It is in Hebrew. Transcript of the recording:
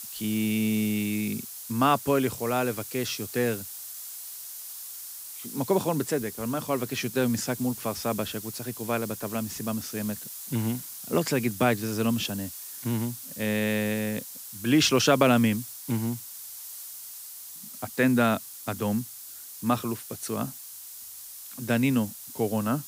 כי... מה הפועל יכולה לבקש יותר? מקום אחרון בצדק, אבל מה יכולה לבקש יותר משחק מול כפר סבא, שהקבוצה הכי קרובה אליה בטבלה מסיבה mm-hmm. מסוימת? אני לא רוצה להגיד בית וזה זה לא משנה. Mm-hmm. אה, בלי שלושה בלמים, mm-hmm. אטנדה אדום, מכלוף פצוע, דנינו קורונה,